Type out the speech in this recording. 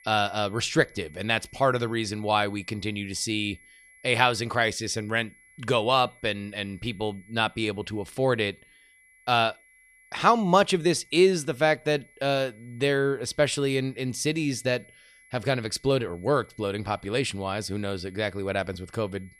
uh, uh, restrictive. and that's part of the reason why we continue to see a housing crisis and rent go up and and people not be able to afford it. Uh, how much of this is the fact that uh they're especially in in cities that have kind of exploded or were exploding population wise? who knows exactly what happens with Covid